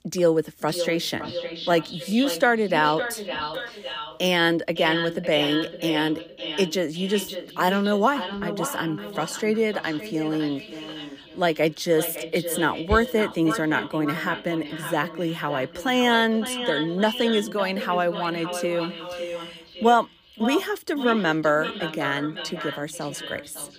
deal with frustration like you started out and again with a bang and it just you just i don't know why i just i'm frustrated i'm feeling Like, I just, it's not worth it. Things are not going to happen exactly how I planned. There, nothing is going how I wanted to. Well, we have to remember again to give ourselves grace,